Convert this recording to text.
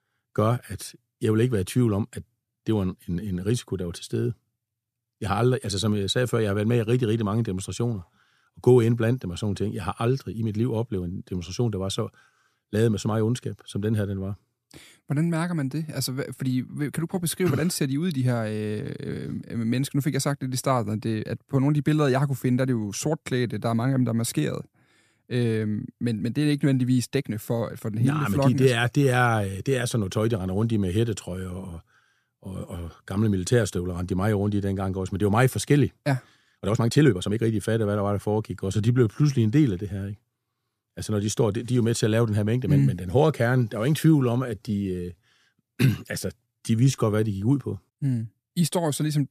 gør, at jeg vil ikke være i tvivl om, at det var en, en, risiko, der var til stede. Jeg har aldrig, altså, som jeg sagde før, jeg har været med i rigtig, rigtig mange demonstrationer at gå ind blandt dem og sådan noget ting. Jeg har aldrig i mit liv oplevet en demonstration, der var så lavet med så meget ondskab, som den her, den var. Hvordan mærker man det? Altså, hver, fordi Kan du prøve at beskrive, hvordan ser de ud, de her øh, mennesker? Nu fik jeg sagt det i de starten, at, at på nogle af de billeder, jeg har kunne finde, der er det jo sortklædte der er mange af dem, der er maskeret. Øh, men, men det er ikke nødvendigvis dækkende for, for den hele Nå, flokken. Nej, de, men det er, det, er, det er sådan noget tøj, de render rundt i med hættetrøjer og, og, og, og gamle militærstøvler. Rande de meget rundt i dengang også, men det var jo meget forskelligt. Ja. Og der er også mange tilløbere, som ikke rigtig fatter, hvad der var, der foregik. Og så de blev pludselig en del af det her. Ikke? Altså når de står, de er jo med til at lave den her mængde, mm. men, men den hårde kerne, der er jo ingen tvivl om, at de, øh, altså, de vidste godt, hvad de gik ud på. Mm. I står jo så ligesom